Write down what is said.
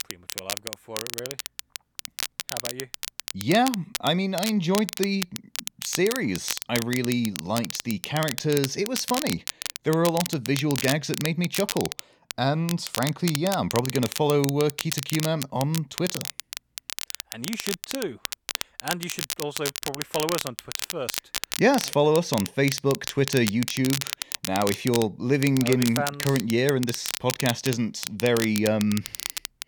pretty much all I've got for it, really. How about you? Yeah, I mean, I enjoyed the series. I really liked the characters. It was funny. There were a lot of visual gags that made me chuckle. And frankly, yeah, I'm probably going to follow uh, Kita Kuman on Twitter. And you should too. And you should also probably follow us on Twitter first. Yes, follow us on Facebook, Twitter, YouTube. Now, if you're living Obi in fans. current year, and this podcast isn't very um.